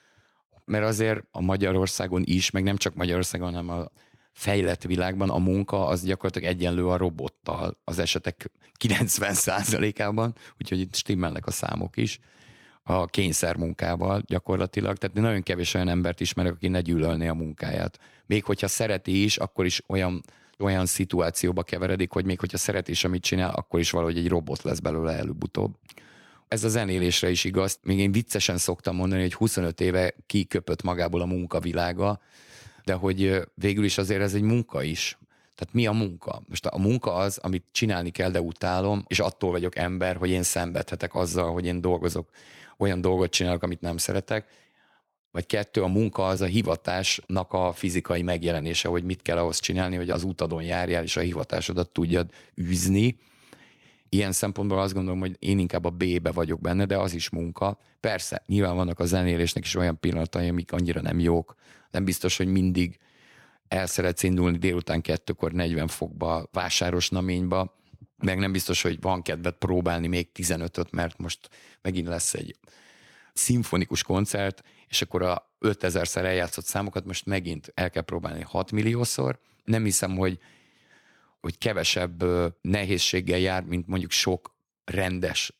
Mert azért a Magyarországon is, meg nem csak Magyarországon, hanem a fejlett világban a munka az gyakorlatilag egyenlő a robottal az esetek 90 ában úgyhogy itt stimmelnek a számok is a kényszer munkával gyakorlatilag. Tehát nagyon kevés olyan embert ismerek, aki ne gyűlölné a munkáját. Még hogyha szereti is, akkor is olyan, olyan szituációba keveredik, hogy még hogyha szereti is, amit csinál, akkor is valahogy egy robot lesz belőle előbb-utóbb. Ez a zenélésre is igaz. Még én viccesen szoktam mondani, hogy 25 éve kiköpött magából a munkavilága, de hogy végül is azért ez egy munka is. Tehát mi a munka? Most a munka az, amit csinálni kell, de utálom, és attól vagyok ember, hogy én szenvedhetek azzal, hogy én dolgozok, olyan dolgot csinálok, amit nem szeretek. Vagy kettő, a munka az a hivatásnak a fizikai megjelenése, hogy mit kell ahhoz csinálni, hogy az utadon járjál, és a hivatásodat tudjad űzni. Ilyen szempontból azt gondolom, hogy én inkább a B-be vagyok benne, de az is munka. Persze, nyilván vannak a zenélésnek is olyan pillanatai, amik annyira nem jók. Nem biztos, hogy mindig el szeretsz indulni délután kettőkor 40 fokba vásáros naményba, meg nem biztos, hogy van kedved próbálni még 15-öt, mert most megint lesz egy szimfonikus koncert, és akkor a 5000-szer eljátszott számokat most megint el kell próbálni 6 milliószor. Nem hiszem, hogy, hogy kevesebb nehézséggel jár, mint mondjuk sok